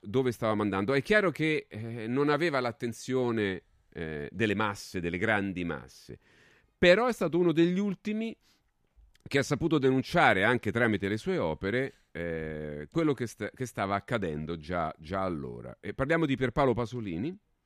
dove stava andando. È chiaro che eh, non aveva l'attenzione eh, delle masse, delle grandi masse, però è stato uno degli ultimi che ha saputo denunciare anche tramite le sue opere eh, quello che, sta, che stava accadendo già, già allora. E parliamo di Pierpaolo Pasolini